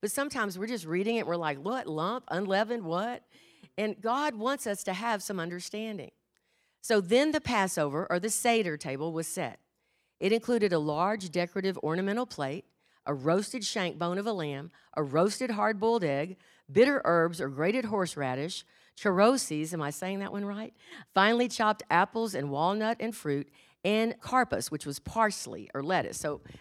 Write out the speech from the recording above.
but sometimes we're just reading it and we're like what lump unleavened what and god wants us to have some understanding so then the passover or the seder table was set it included a large decorative ornamental plate a roasted shank bone of a lamb, a roasted hard-boiled egg, bitter herbs or grated horseradish, chiroses, am I saying that one right? Finely chopped apples and walnut and fruit, and carpus, which was parsley or lettuce. So